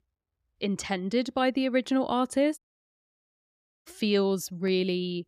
intended by the original artist, feels really